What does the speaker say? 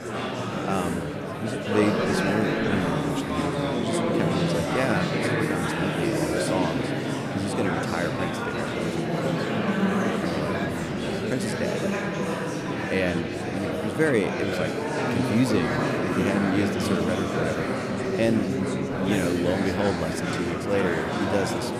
Um, they this I don't even remember which of the handles it was. It was just sort of casually, it's like, yeah, Prince is working on this medley of all his songs because he's going to retire Prince at the American Music Awards, and we're like, what do you mean? And they're like, Prince is dead, and you know it was very it was like confusing. Like he yeah. hadn't used this sort of rhetoric or whatever, and. You know, lo and behold, less than two weeks later, he does this.